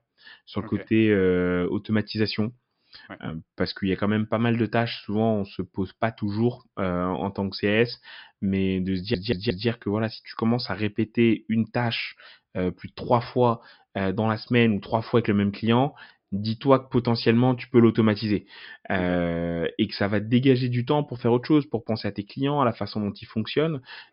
sur le okay. côté euh, automatisation ouais. euh, parce qu'il y a quand même pas mal de tâches souvent on se pose pas toujours euh, en tant que CS mais de se dire que voilà si tu commences à répéter une tâche euh, plus de trois fois euh, dans la semaine ou trois fois avec le même client Dis-toi que potentiellement, tu peux l'automatiser euh, et que ça va te dégager du temps pour faire autre chose, pour penser à tes clients, à la façon dont ils fonctionnent.